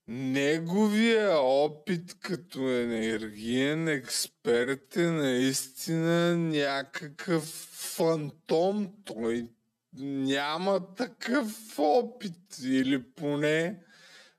неговия опит като енергиен експерт е наистина някакъв фантом. Той няма такъв опит. Или поне